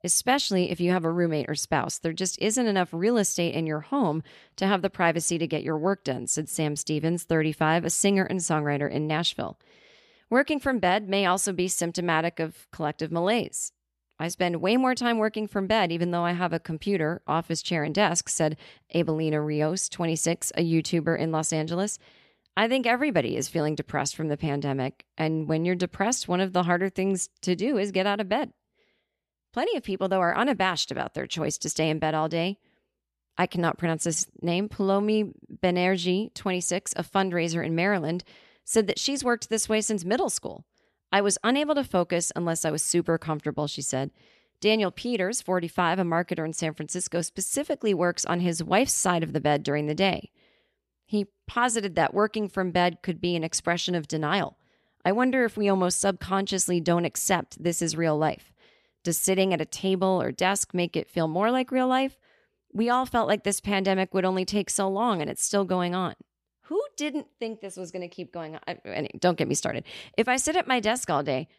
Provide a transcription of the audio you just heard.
especially if you have a roommate or spouse. There just isn't enough real estate in your home to have the privacy to get your work done, said Sam Stevens, 35, a singer and songwriter in Nashville. Working from bed may also be symptomatic of collective malaise. I spend way more time working from bed, even though I have a computer, office chair, and desk, said Abelina Rios, 26, a YouTuber in Los Angeles. I think everybody is feeling depressed from the pandemic. And when you're depressed, one of the harder things to do is get out of bed. Plenty of people, though, are unabashed about their choice to stay in bed all day. I cannot pronounce this name. Palomi Benergy, 26, a fundraiser in Maryland. Said that she's worked this way since middle school. I was unable to focus unless I was super comfortable, she said. Daniel Peters, 45, a marketer in San Francisco, specifically works on his wife's side of the bed during the day. He posited that working from bed could be an expression of denial. I wonder if we almost subconsciously don't accept this is real life. Does sitting at a table or desk make it feel more like real life? We all felt like this pandemic would only take so long and it's still going on. Who didn't think this was gonna keep going on? Anyway, don't get me started. If I sit at my desk all day,